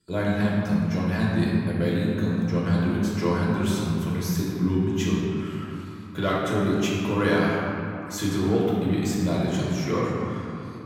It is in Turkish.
Lionel Hampton, John Handy, Abe Lincoln, John Hendricks, Joe Henderson, Sonny Sitt, Blue Mitchell, Clark Terry, Chick Corea, Cedar Walton gibi isimlerle çalışıyor.